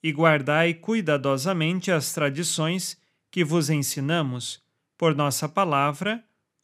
e guardai cuidadosamente as tradições que vos ensinamos por nossa palavra